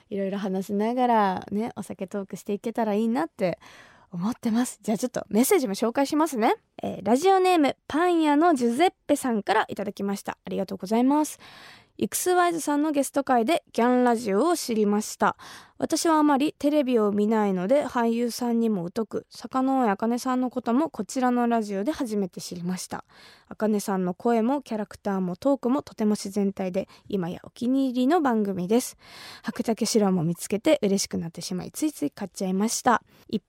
いろいろ話しながらねお酒トークしていけたらいいなって思ってますじゃあちょっとメッセージも紹介しますねラジオネームパン屋のジュゼッペさんからいただきましたありがとうございますイクスワイズさんのゲスト会でギャンラジオを知りました。私はあまりテレビを見ないので俳優さんにも疎く、坂の多いアさんのこともこちらのラジオで初めて知りました。あかねさんの声もキャラクターもトークもとても自然体で今やお気に入りの番組です。ハクタケシロも見つけて嬉しくなってしまいついつい買っちゃいました。一